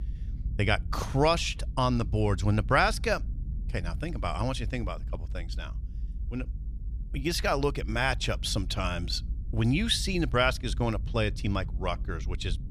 They got crushed on the boards when Nebraska Okay, now think about I want you to think about a couple things now. When you just gotta look at matchups sometimes. When you see Nebraska is going to play a team like Rutgers, which is